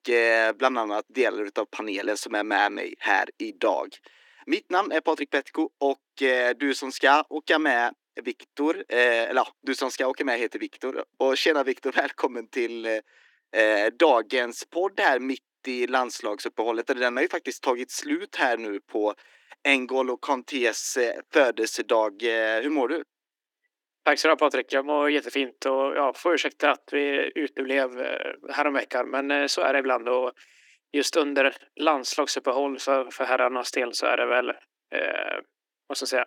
bland annat delar av panelen som är med mig här idag. Mitt namn är Patrik Petko och du som ska åka med, Viktor, eller du som ska åka med heter Viktor. Tjena Viktor, välkommen till dagens podd här mitt i landslagsuppehållet. Den har ju faktiskt tagit slut här nu på och Kantees födelsedag. Hur mår du? Tack så mycket, Patrik. Jag var jättefint och jag får ursäkta att vi uteblev veckan, Men så är det ibland och just under landslagsuppehåll, för herrarnas del så är det väl, vad eh, säga,